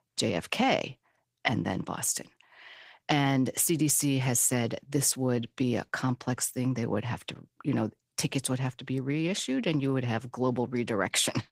jfk and then boston and cdc has said this would be a complex thing they would have to you know tickets would have to be reissued and you would have global redirection